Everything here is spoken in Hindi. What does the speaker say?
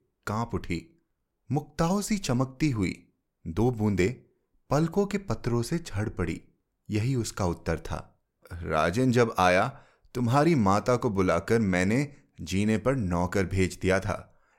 कांप उठी मुक्ताओं सी चमकती हुई दो बूंदे पलकों के पत्रों से छड़ पड़ी यही उसका उत्तर था राजन जब आया तुम्हारी माता को बुलाकर मैंने जीने पर नौकर भेज दिया था